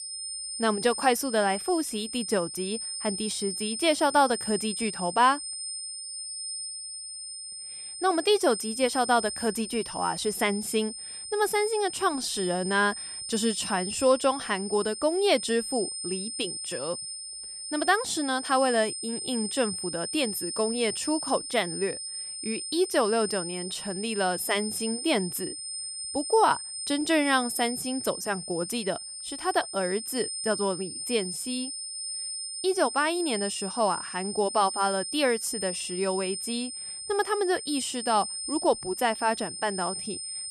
。那我们就快速的来复习第九集和第十集介绍到的科技巨头吧。那我们第九集介绍到的科技巨头啊，是三星。那么三星的创始人呢、啊，就是传说中韩国的工业之父李秉哲。那么当时呢，他为了应应政府的电子工业出口战略，于一九六九年成立了三星电子。不过啊，真正让三星走向国际的是他的儿子，叫做李建熙。一九八一年的时候啊，韩国爆发了第二次的石油危机，那么他们就意识到，如果不再发展半导体